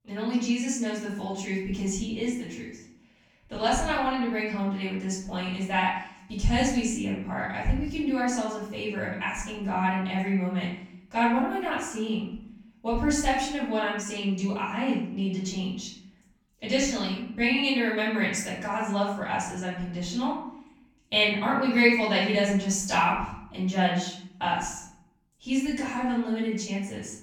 And only Jesus knows the full truth because he is the truth. The lesson I wanted to bring home today with this point is that because we see in part, I think we can do ourselves a favor of asking God in every moment God, what am I not seeing? What perception of what I'm seeing do I need to change? Additionally, bringing into remembrance that God's love for us is unconditional. And aren't we grateful that he doesn't just stop and judge us? He's the God of unlimited chances.